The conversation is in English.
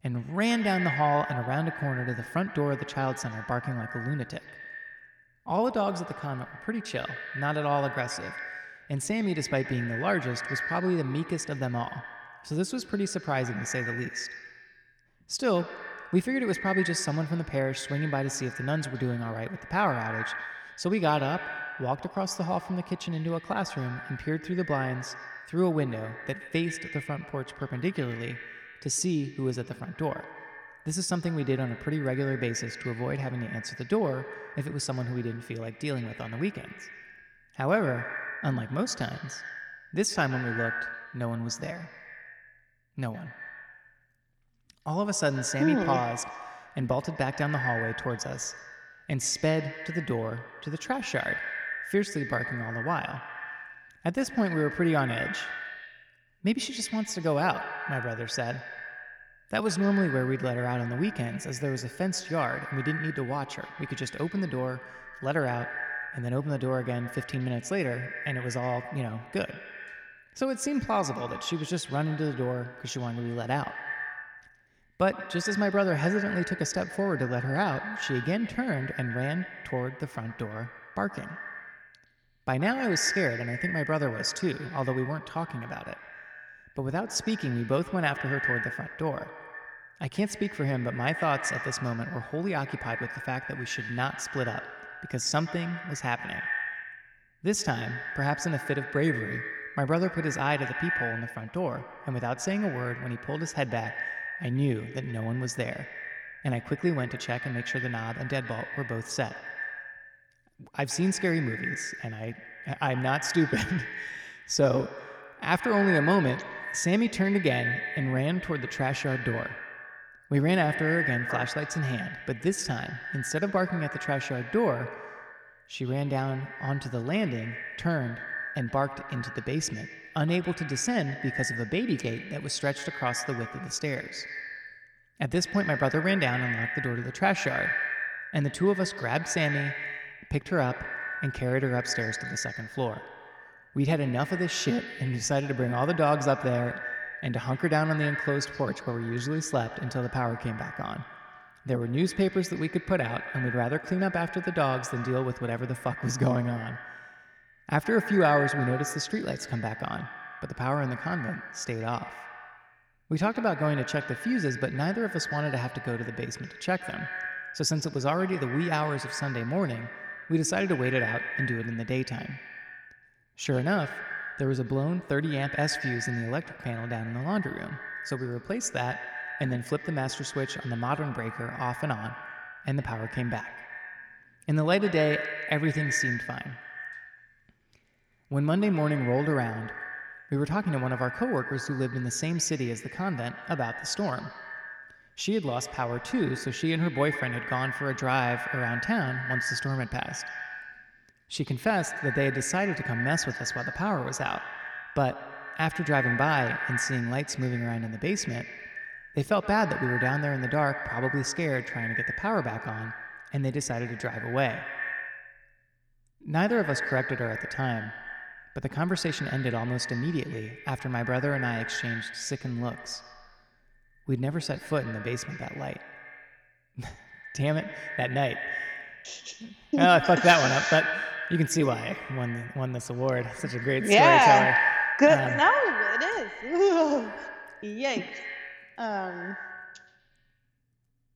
and ran down the hall and around a corner to the front door of the child center barking like a lunatic. all the dogs at the convent were pretty chill not at all aggressive. And Sammy, despite being the largest, was probably the meekest of them all. So, this was pretty surprising to say the least. Still, we figured it was probably just someone from the parish swinging by to see if the nuns were doing all right with the power outage. So, we got up, walked across the hall from the kitchen into a classroom, and peered through the blinds through a window that faced the front porch perpendicularly to see who was at the front door. This is something we did on a pretty regular basis to avoid having to answer the door if it was someone who we didn't feel like dealing with on the weekends. However, Unlike most times, this time when we looked, no one was there. No one. All of a sudden, Sammy paused and bolted back down the hallway towards us and sped to the door to the trash yard, fiercely barking all the while. At this point, we were pretty on edge. Maybe she just wants to go out, my brother said. That was normally where we'd let her out on the weekends, as there was a fenced yard and we didn't need to watch her. We could just open the door, let her out and then opened the door again fifteen minutes later and it was all, you know, good. so it seemed plausible that she was just running to the door because she wanted to be let out. but just as my brother hesitantly took a step forward to let her out, she again turned and ran toward the front door, barking. by now i was scared and i think my brother was too, although we weren't talking about it. but without speaking we both went after her toward the front door. i can't speak for him, but my thoughts at this moment were wholly occupied with the fact that we should not split up because something was happening this time perhaps in a fit of bravery my brother put his eye to the peephole in the front door and without saying a word when he pulled his head back i knew that no one was there and i quickly went to check and make sure the knob and deadbolt were both set. i've seen scary movies and i i'm not stupid so after only a moment sammy turned again and ran toward the trash yard door. We ran after her again, flashlights in hand, but this time, instead of barking at the trash yard door, she ran down onto the landing, turned, and barked into the basement, unable to descend because of a baby gate that was stretched across the width of the stairs. At this point, my brother ran down and locked the door to the trash yard, and the two of us grabbed Sammy, picked her up, and carried her upstairs to the second floor. We'd had enough of this shit and we decided to bring all the dogs up there. And to hunker down on the enclosed porch where we usually slept until the power came back on. There were newspapers that we could put out, and we'd rather clean up after the dogs than deal with whatever the fuck was going on. After a few hours, we noticed the streetlights come back on, but the power in the convent stayed off. We talked about going to check the fuses, but neither of us wanted to have to go to the basement to check them. So since it was already the wee hours of Sunday morning, we decided to wait it out and do it in the daytime. Sure enough, there was a blown 30 amp S fuse in the electric panel down in the laundry room, so we replaced that and then flipped the master switch on the modern breaker off and on, and the power came back. In the light of day, everything seemed fine. When Monday morning rolled around, we were talking to one of our coworkers who lived in the same city as the convent about the storm. She had lost power too, so she and her boyfriend had gone for a drive around town once the storm had passed. She confessed that they had decided to come mess with us while the power was out, but after driving by and seeing lights moving around in the basement, they felt bad that we were down there in the dark, probably scared, trying to get the power back on, and they decided to drive away. Neither of us corrected her at the time, but the conversation ended almost immediately after my brother and I exchanged sickened looks. We'd never set foot in the basement that light damn it that night, oh, I fucked that one up, but you can see why i won, the, won this award such a great storyteller yeah. Good, um, no it is yikes um,